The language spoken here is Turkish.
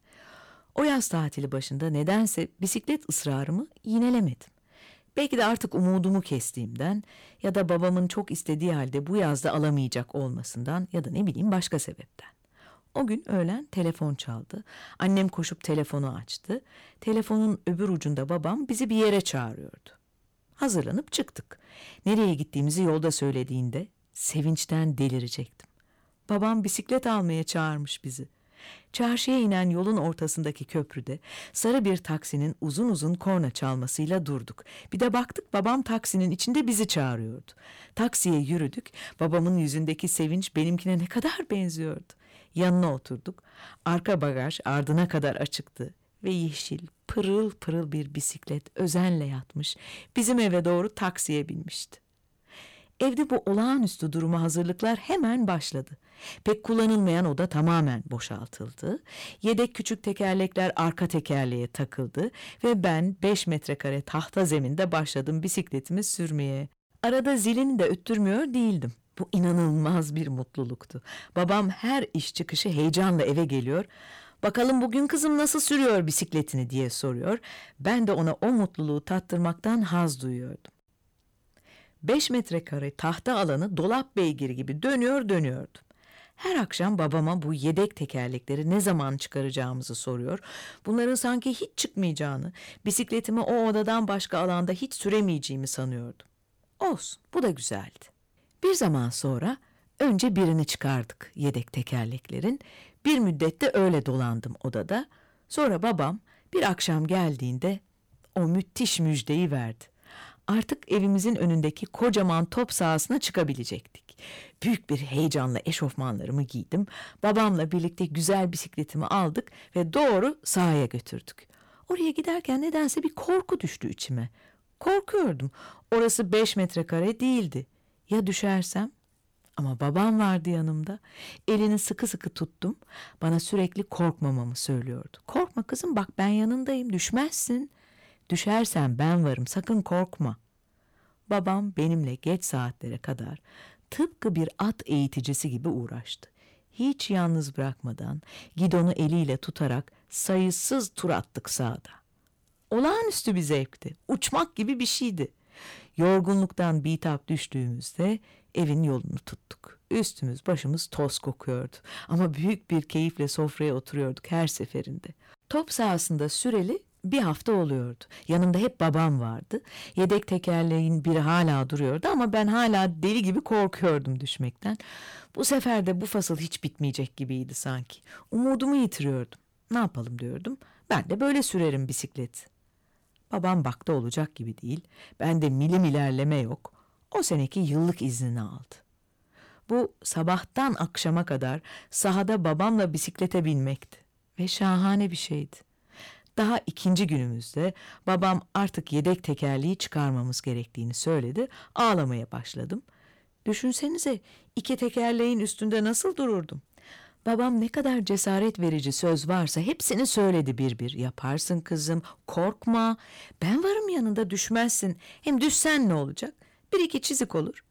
O yaz tatili başında nedense bisiklet ısrarımı yinelemedim. Belki de artık umudumu kestiğimden ya da babamın çok istediği halde bu yazda alamayacak olmasından ya da ne bileyim başka sebepten. O gün öğlen telefon çaldı. Annem koşup telefonu açtı. Telefonun öbür ucunda babam bizi bir yere çağırıyordu. Hazırlanıp çıktık. Nereye gittiğimizi yolda söylediğinde sevinçten delirecektim. Babam bisiklet almaya çağırmış bizi. Çarşıya inen yolun ortasındaki köprüde sarı bir taksinin uzun uzun korna çalmasıyla durduk. Bir de baktık babam taksinin içinde bizi çağırıyordu. Taksiye yürüdük. Babamın yüzündeki sevinç benimkine ne kadar benziyordu. Yanına oturduk. Arka bagaj ardına kadar açıktı ve yeşil, pırıl pırıl bir bisiklet özenle yatmış. Bizim eve doğru taksiye binmişti. Evde bu olağanüstü duruma hazırlıklar hemen başladı. Pek kullanılmayan oda tamamen boşaltıldı. Yedek küçük tekerlekler arka tekerleğe takıldı ve ben 5 metrekare tahta zeminde başladım bisikletimi sürmeye. Arada zilini de öttürmüyor değildim. Bu inanılmaz bir mutluluktu. Babam her iş çıkışı heyecanla eve geliyor. Bakalım bugün kızım nasıl sürüyor bisikletini diye soruyor. Ben de ona o mutluluğu tattırmaktan haz duyuyordum. Beş metrekare tahta alanı dolap beygiri gibi dönüyor dönüyordu. Her akşam babama bu yedek tekerlekleri ne zaman çıkaracağımızı soruyor. Bunların sanki hiç çıkmayacağını, bisikletimi o odadan başka alanda hiç süremeyeceğimi sanıyordu. Olsun, bu da güzeldi. Bir zaman sonra önce birini çıkardık yedek tekerleklerin. Bir müddette öyle dolandım odada. Sonra babam bir akşam geldiğinde o müthiş müjdeyi verdi. Artık evimizin önündeki kocaman top sahasına çıkabilecektik. Büyük bir heyecanla eşofmanlarımı giydim, babamla birlikte güzel bisikletimi aldık ve doğru sahaya götürdük. Oraya giderken nedense bir korku düştü içime. Korkuyordum. Orası beş metrekare değildi. Ya düşersem? Ama babam vardı yanımda. Elini sıkı sıkı tuttum. Bana sürekli korkmamamı söylüyordu. Korkma kızım, bak ben yanındayım, düşmezsin. Düşersem ben varım. Sakın korkma. Babam benimle geç saatlere kadar tıpkı bir at eğiticisi gibi uğraştı. Hiç yalnız bırakmadan, gidonu eliyle tutarak sayısız tur attık sağda. Olağanüstü bir zevkti, uçmak gibi bir şeydi. Yorgunluktan bitap düştüğümüzde evin yolunu tuttuk. Üstümüz başımız toz kokuyordu ama büyük bir keyifle sofraya oturuyorduk her seferinde. Top sahasında süreli bir hafta oluyordu. Yanımda hep babam vardı. Yedek tekerleğin biri hala duruyordu ama ben hala deli gibi korkuyordum düşmekten. Bu sefer de bu fasıl hiç bitmeyecek gibiydi sanki. Umudumu yitiriyordum. Ne yapalım diyordum. Ben de böyle sürerim bisiklet. Babam baktı olacak gibi değil. Ben de milim ilerleme yok. O seneki yıllık iznini aldı. Bu sabahtan akşama kadar sahada babamla bisiklete binmekti. Ve şahane bir şeydi daha ikinci günümüzde babam artık yedek tekerleği çıkarmamız gerektiğini söyledi. Ağlamaya başladım. Düşünsenize iki tekerleğin üstünde nasıl dururdum. Babam ne kadar cesaret verici söz varsa hepsini söyledi bir bir. Yaparsın kızım, korkma. Ben varım yanında düşmezsin. Hem düşsen ne olacak? Bir iki çizik olur.